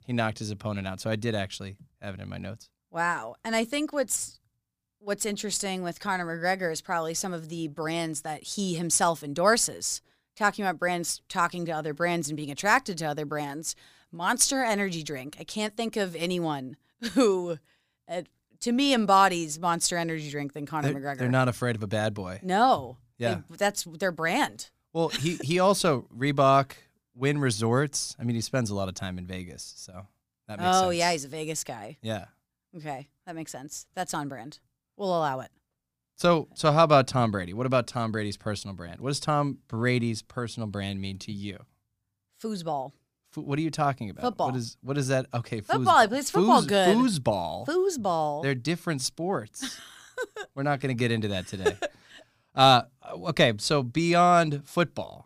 he knocked his opponent out. So I did actually have it in my notes. Wow. And I think what's, what's interesting with Conor McGregor is probably some of the brands that he himself endorses. Talking about brands, talking to other brands, and being attracted to other brands. Monster Energy Drink. I can't think of anyone who, uh, to me, embodies Monster Energy Drink than Conor they're, McGregor. They're not afraid of a bad boy. No. Yeah, they, that's their brand. Well, he, he also Reebok, Win Resorts. I mean, he spends a lot of time in Vegas, so that makes oh, sense. Oh yeah, he's a Vegas guy. Yeah. Okay, that makes sense. That's on brand. We'll allow it. So okay. so how about Tom Brady? What about Tom Brady's personal brand? What does Tom Brady's personal brand mean to you? Foosball. Fo- what are you talking about? Football. What is, what is that? Okay, foos- football. Foos- I play football. Foos- good. Foosball. Foosball. They're different sports. We're not going to get into that today. Uh okay, so beyond football,